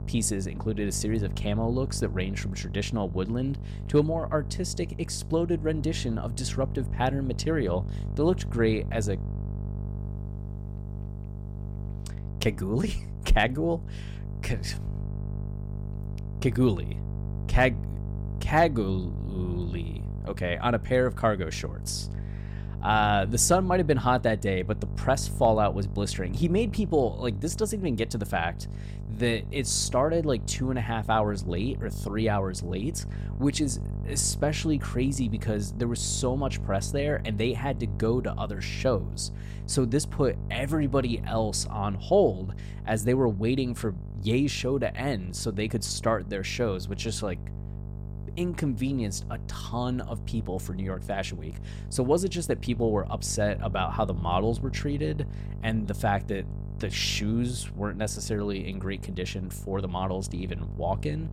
pieces included a series of camo looks that ranged from traditional woodland to a more artistic, exploded rendition of disruptive pattern material that looked great as a. cagouli. Kagoul? Kagouli. Caguli. Okay. On a pair of cargo shorts. Uh, the sun might have been hot that day, but the press fallout was blistering. He made people like this doesn't even get to the fact that it started like two and a half hours late or three hours late, which is. Especially crazy because there was so much press there and they had to go to other shows. So, this put everybody else on hold as they were waiting for Yay's show to end so they could start their shows, which just like inconvenienced a ton of people for New York Fashion Week. So, was it just that people were upset about how the models were treated and the fact that? the shoes weren't necessarily in great condition for the models to even walk in